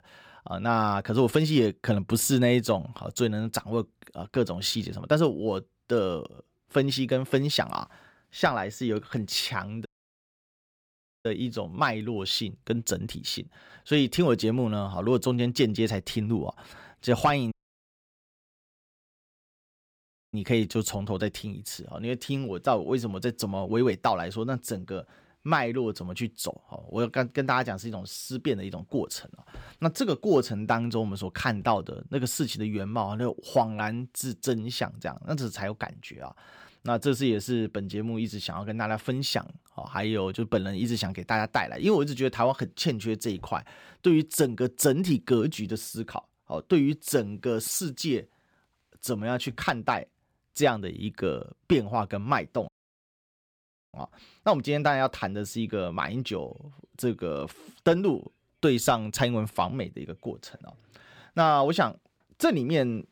啊，那可是我分析也可能不是那一种好最能掌握啊各种细节什么，但是我的分析跟分享啊，向来是有很强的一种脉络性跟整体性，所以听我节目呢，好，如果中间间接才听录啊，就欢迎你可以就从头再听一次啊，你会听我到为什么再怎么娓娓道来说那整个。脉络怎么去走我要跟跟大家讲，是一种思辨的一种过程那这个过程当中，我们所看到的那个事情的原貌，那个恍然之真相，这样，那这才有感觉啊。那这是也是本节目一直想要跟大家分享还有就本人一直想给大家带来，因为我一直觉得台湾很欠缺这一块，对于整个整体格局的思考，哦，对于整个世界怎么样去看待。这样的一个变化跟脉动啊、哦，那我们今天当然要谈的是一个马英九这个登陆对上蔡英文访美的一个过程哦。那我想这里面